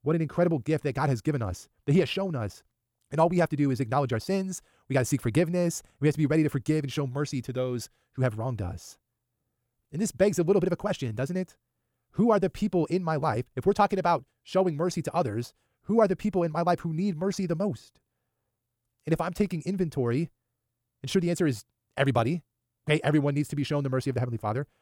What an incredible gift that God has given us, that He has shown us. And all we have to do is acknowledge our sins. We got to seek forgiveness. And we have to be ready to forgive and show mercy to those who have wronged us. And this begs a little bit of a question, doesn't it? Who are the people in my life, if we're talking about showing mercy to others, who are the people in my life who need mercy the most? And if I'm taking inventory, and sure the answer is everybody, okay? Everyone needs to be shown the mercy of the Heavenly Father.